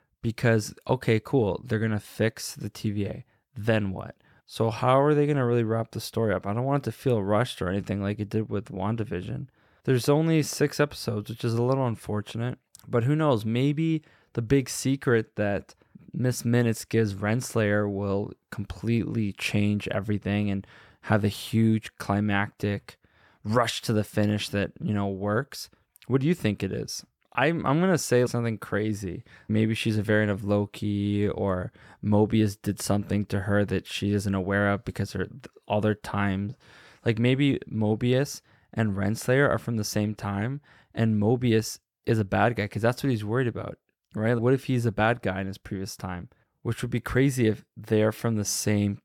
because okay cool they're gonna fix the tva then what so how are they gonna really wrap the story up i don't want it to feel rushed or anything like it did with wandavision there's only six episodes which is a little unfortunate but who knows maybe the big secret that miss minutes gives renslayer will completely change everything and have a huge climactic rush to the finish that you know works what do you think it is I'm, I'm going to say something crazy. Maybe she's a variant of Loki or Mobius did something to her that she isn't aware of because her other times. Like maybe Mobius and Renslayer are from the same time and Mobius is a bad guy because that's what he's worried about, right? What if he's a bad guy in his previous time? Which would be crazy if they're from the same